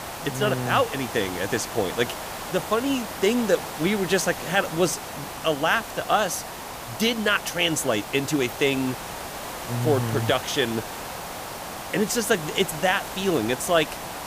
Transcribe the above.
mm-hmm. not about anything at this point like the funny thing that we were just like had was a laugh to us did not translate into a thing for mm-hmm. production and it's just like it's that feeling it's like